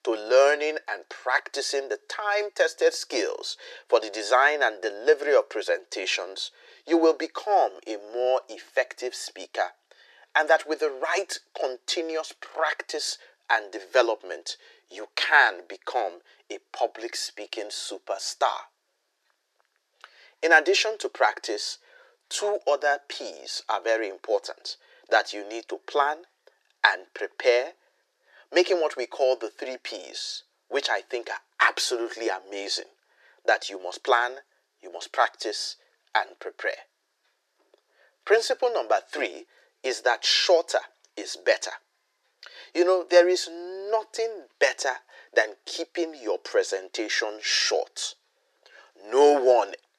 to learning and practicing the time tested skills for the design and delivery of presentations, you will become a more effective speaker, and that with the right continuous practice and development, you can become a public speaking superstar. In addition to practice, two other P's are very important that you need to plan. And prepare, making what we call the three P's, which I think are absolutely amazing that you must plan, you must practice, and prepare. Principle number three is that shorter is better. You know, there is nothing better than keeping your presentation short. No one